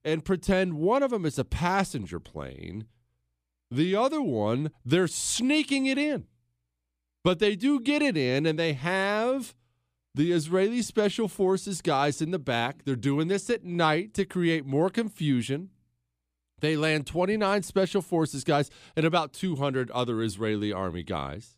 and pretend one of them is a passenger plane, the other one, they're sneaking it in. But they do get it in and they have. The Israeli Special Forces guys in the back, they're doing this at night to create more confusion. They land 29 Special Forces guys and about 200 other Israeli Army guys.